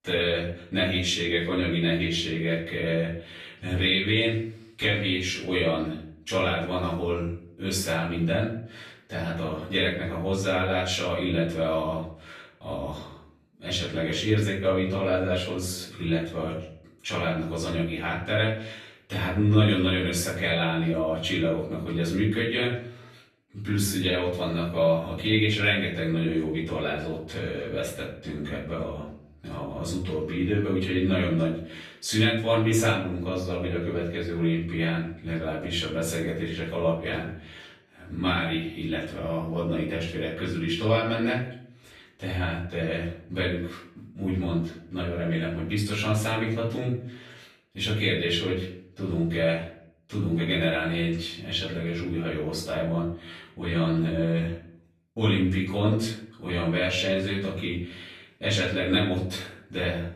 eh, nehézségek, anyagi nehézségek eh, révén. Kevés olyan család van, ahol Összeáll minden, tehát a gyereknek a hozzáállása, illetve a, a esetleges érzéke a vitalázáshoz, illetve a családnak az anyagi háttere. Tehát nagyon-nagyon össze kell állni a csillagoknak, hogy ez működjön. Plusz ugye ott vannak a, a kiégés, rengeteg nagyon jó vitollázót vesztettünk ebbe a az utóbbi időben, úgyhogy egy nagyon nagy szünet van. Mi számolunk azzal, hogy a következő olimpián, legalábbis a beszélgetések alapján Mári, illetve a vadnai testvérek közül is tovább mennek. Tehát velük úgymond nagyon remélem, hogy biztosan számíthatunk. És a kérdés, hogy tudunk-e tudunk -e generálni egy esetleges új hajó osztályban olyan ö, olimpikont, olyan versenyzőt, aki Esetleg nem ott, de